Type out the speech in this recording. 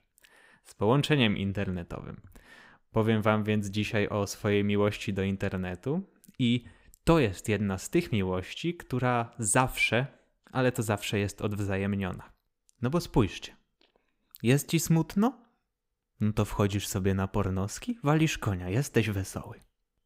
Z połączeniem internetowym. Powiem Wam więc dzisiaj o swojej miłości do internetu, i to jest jedna z tych miłości, która zawsze ale to zawsze jest odwzajemniona. No bo spójrzcie. Jest ci smutno? No to wchodzisz sobie na pornoski, walisz konia, jesteś wesoły.